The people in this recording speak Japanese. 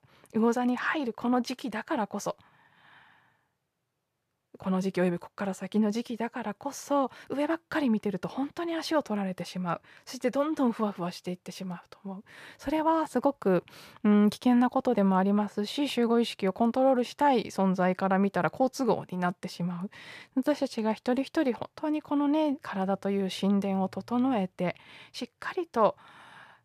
魚座に入るこの,時期だからこ,そこの時期およびここから先の時期だからこそ上ばっかり見てると本当に足を取られてしまうそしてどんどんふわふわしていってしまうと思うそれはすごく、うん、危険なことでもありますし集合意識をコントロールしたい存在から見たら好都合になってしまう私たちが一人一人本当にこのね体という神殿を整えてしっかりと。